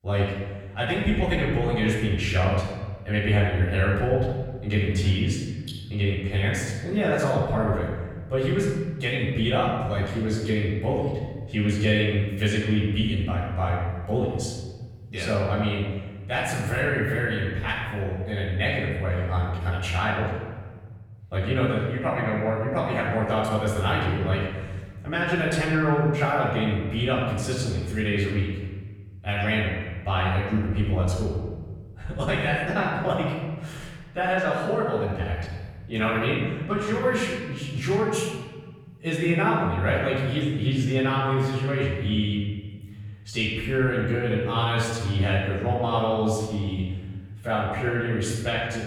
Like, I think people think of bullying as just being shoved and maybe having your hair pulled and getting mm-hmm. teased and getting pantsed. And yeah, that's all a part of it. But he was getting beat up, like he was getting bullied. He was getting physically beaten by by bullies. Yeah. So I mean, that's a very, very impactful in a negative way on, on a child. Like you know that you probably know more you probably have more thoughts about this than I do. Like imagine a ten year old child getting beat up consistently three days a week at random by a group of people at school. like that's not like that has a horrible impact. You know what I mean, but George, George, is the anomaly, right? Like he's he's the anomaly of the situation. He stayed pure and good and honest. He had good role models. He found purity and respect